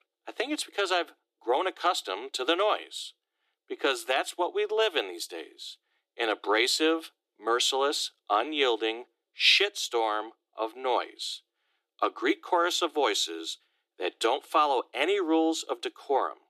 I think it's because I've grown accustomed to the noise. Because that's what we live in these days an abrasive, merciless, unyielding shitstorm of noise. A Greek chorus of voices that don't follow any rules of decorum.